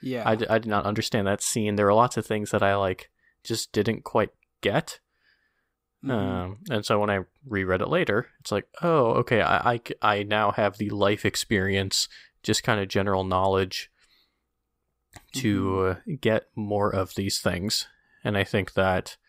Yeah. I, d- I did not understand that scene. There were lots of things that I, like, just didn't quite get. Mm-hmm. Um, and so when I reread it later, it's like, oh, okay, I, I, c- I now have the life experience, just kind of general knowledge. To uh, get more of these things. And I think that,